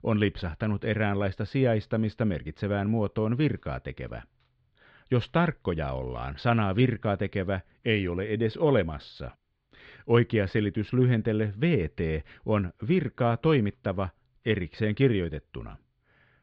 on lipsahtanut eräänlaista sijaistamista merkitsevään muotoon virkaa tekevä. Jos tarkkoja ollaan, sanaa virkaa tekevä ei ole edes olemassa. Oikea selitys lyhentele VT on virkaa toimittava erikseen kirjoitettuna.